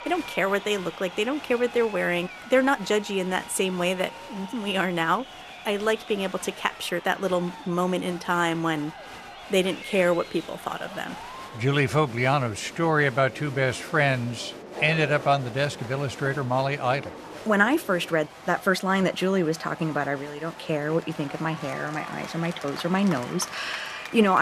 they don't care what they look like they don't care what they're wearing they're not judgy in that same way that we are now i liked being able to capture that little moment in time when. They didn't care what people thought of them. Julie Fogliano's story about two best friends ended up on the desk of Illustrator Molly Idle. When I first read that first line that Julie was talking about, I really don't care what you think of my hair or my eyes or my toes or my nose. You know,